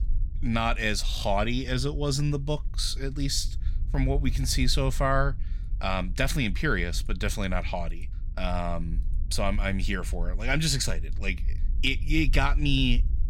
not as haughty as it was in the books, at least from what we can see so far. Um, definitely imperious, but definitely not haughty. Um so I'm, I'm here for it like i'm just excited like it it got me